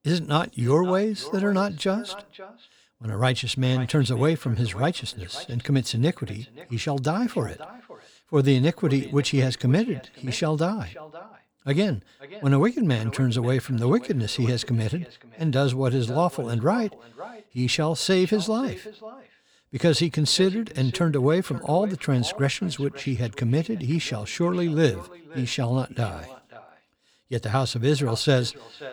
Is it not your ways that are not just? When a righteous man turns away from his righteousness and commits iniquity, he shall die for it. For the iniquity which he has committed, he shall die. Again, when a wicked man turns away from the wickedness he has committed, and does what is lawful and right, he shall save his life. Because he considered and turned away from all the transgressions which he had committed, he shall surely live, he shall not die. Yet the house of Israel says,